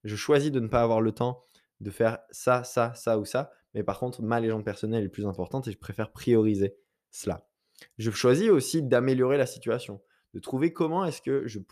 je choisis de ne pas avoir le temps de faire ça, ça, ça ou ça. Mais par contre, ma légende personnelle est plus importante et je préfère prioriser cela. Je choisis aussi d'améliorer la situation, de trouver comment est-ce que je